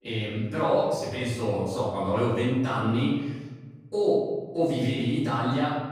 E, però, se penso, non so, quando avevo vent'anni, o, o vivevi in Italia